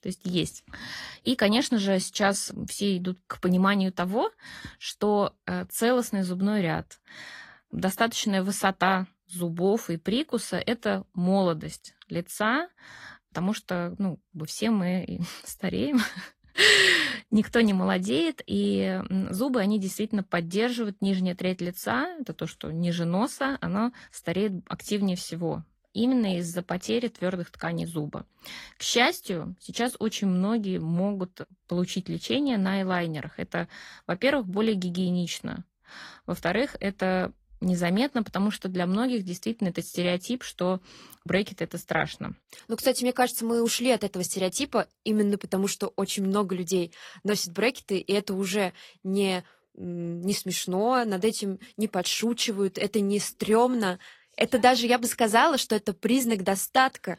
То есть есть. И, конечно же, сейчас все идут к пониманию того, что целостный зубной ряд достаточная высота зубов и прикуса это молодость лица, потому что ну, все мы и стареем. Никто не молодеет, и зубы, они действительно поддерживают нижняя треть лица, это то, что ниже носа, оно стареет активнее всего именно из-за потери твердых тканей зуба. К счастью, сейчас очень многие могут получить лечение на элайнерах. Это, во-первых, более гигиенично. Во-вторых, это незаметно, потому что для многих действительно это стереотип, что брекеты это страшно. Ну, кстати, мне кажется, мы ушли от этого стереотипа именно потому, что очень много людей носят брекеты, и это уже не не смешно, над этим не подшучивают, это не стрёмно, Сейчас? это даже я бы сказала, что это признак достатка,